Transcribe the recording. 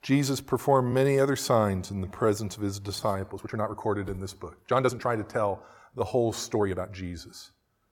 Jesus performed many other signs in the presence of his disciples, which are not recorded in this book. John doesn't try to tell the whole story about Jesus.